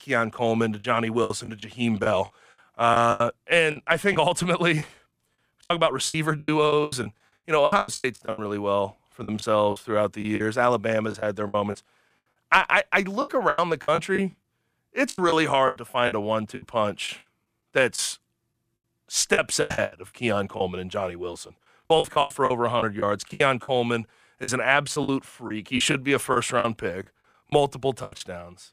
Keon Coleman, to Johnny Wilson, to Jaheim Bell. Uh, and I think ultimately, we talk about receiver duos, and, you know, Ohio State's done really well for themselves throughout the years. Alabama's had their moments. I, I, I look around the country, it's really hard to find a one two punch that's. Steps ahead of Keon Coleman and Johnny Wilson, both caught for over 100 yards. Keon Coleman is an absolute freak. He should be a first-round pick. Multiple touchdowns.